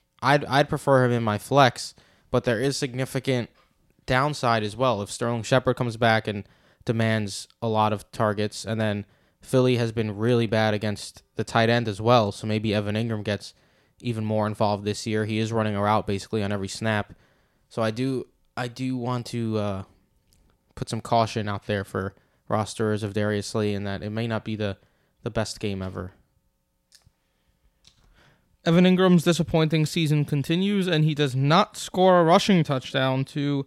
I'd I'd prefer him in my flex, but there is significant downside as well. If Sterling Shepard comes back and demands a lot of targets, and then Philly has been really bad against the tight end as well, so maybe Evan Ingram gets even more involved this year. He is running a route basically on every snap. So I do I do want to uh, put some caution out there for rosters of Darius Lee and that it may not be the, the best game ever. Evan Ingram's disappointing season continues and he does not score a rushing touchdown to